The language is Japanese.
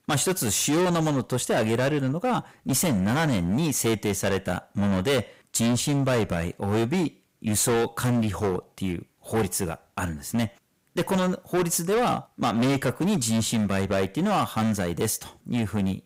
一つ主要なものとして挙げられるのが2007年に制定されたもので人身売買及び輸送管理法っていう法律があるんですねでこの法律では明確に人身売買っていうのは犯罪ですというふうに